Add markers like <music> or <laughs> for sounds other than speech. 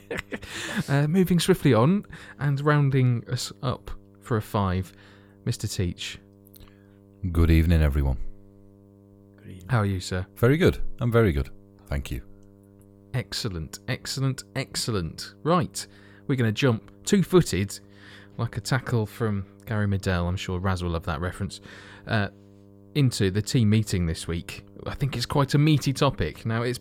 <laughs> uh, moving swiftly on and rounding us up for a five, Mr. Teach. Good evening, everyone. Good evening. How are you, sir? Very good. I'm very good. Thank you. Excellent, excellent, excellent. Right. We're going to jump two footed. Like a tackle from Gary Middell, I am sure Raz will love that reference. Uh, into the team meeting this week, I think it's quite a meaty topic. Now it's